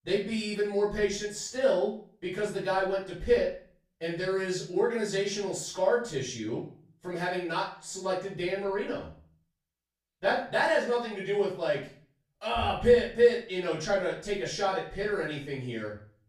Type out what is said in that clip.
they'd be even more patient still because the guy went to pit and there is organizational scar tissue from having not selected dan marino that that has nothing to do with like Ah, uh, Pitt, Pitt, you know, trying to take a shot at Pitt or anything here.